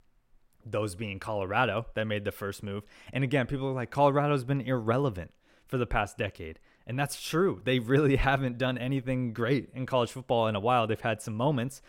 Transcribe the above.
those being Colorado that made the first move. And again, people are like Colorado's been irrelevant for the past decade. And that's true. They really haven't done anything great in college football in a while. They've had some moments,